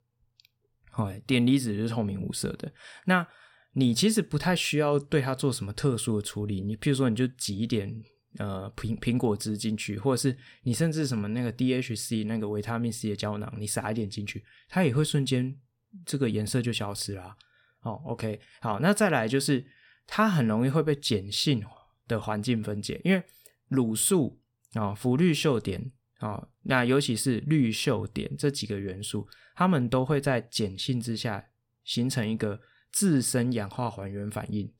，哎，碘离子就是透明无色的。那你其实不太需要对它做什么特殊的处理，你比如说你就挤一点呃苹苹果汁进去，或者是你甚至什么那个 D H C 那个维他命 C 的胶囊，你撒一点进去，它也会瞬间这个颜色就消失啦、啊。哦，OK，好，那再来就是它很容易会被碱性。的环境分解，因为卤素啊、氟、哦、氯、溴、碘啊，那尤其是氯、溴、碘这几个元素，它们都会在碱性之下形成一个自身氧化还原反应